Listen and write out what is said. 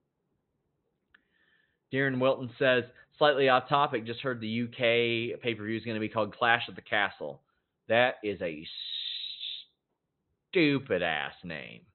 Darren Wilton says, slightly off topic, just heard the UK pay per view is going to be called Clash of the Castle. That is a st- stupid ass name.